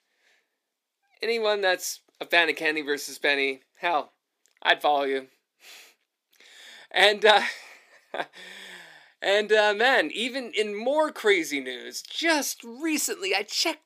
anyone that's a fan of kenny versus spenny hell i'd follow you and uh and uh man even in more crazy news just recently I